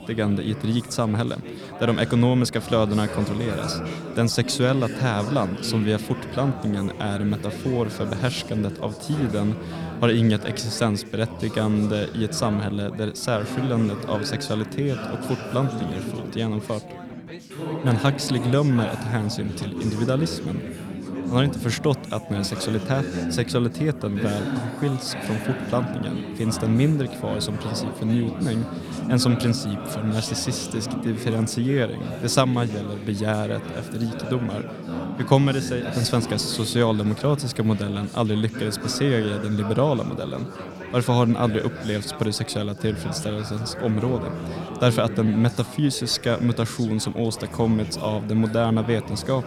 i ett rikt samhälle där de ekonomiska flödena kontrolleras. Den sexuella tävlan som via fortplantningen är en metafor för behärskandet av tiden har inget existensberättigande i ett samhälle där särskiljandet av sexualitet och fortplantning är fullt genomfört. Men Huxley glömmer att ta hänsyn till individualismen. Han har inte förstått att när sexualitet, sexualiteten väl har skilts från fortplantningen finns den mindre kvar som princip för njutning än som princip för narcissistisk differentiering. Detsamma gäller begäret efter rikedomar. Hur kommer det sig att den svenska socialdemokratiska modellen aldrig lyckades besegra den liberala modellen? Varför har den aldrig upplevts på det sexuella tillfredsställelsens område? Därför att den metafysiska mutation som åstadkommits av den moderna